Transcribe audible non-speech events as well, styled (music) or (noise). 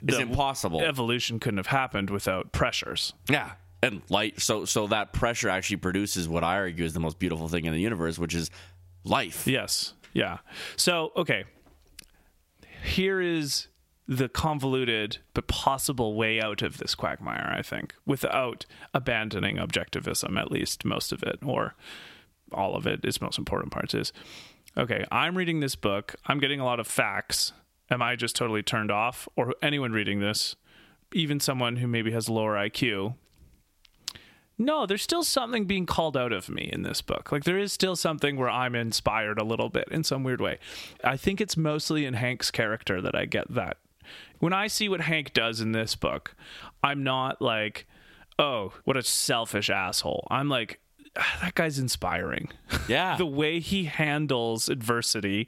is impossible evolution couldn't have happened without pressures, yeah. And light, so so that pressure actually produces what I argue is the most beautiful thing in the universe, which is life. Yes, yeah. So okay, here is the convoluted but possible way out of this quagmire. I think without abandoning objectivism, at least most of it, or all of it, its most important parts is okay. I'm reading this book. I'm getting a lot of facts. Am I just totally turned off? Or anyone reading this, even someone who maybe has a lower IQ. No, there's still something being called out of me in this book. Like, there is still something where I'm inspired a little bit in some weird way. I think it's mostly in Hank's character that I get that. When I see what Hank does in this book, I'm not like, oh, what a selfish asshole. I'm like, ah, that guy's inspiring. Yeah. (laughs) the way he handles adversity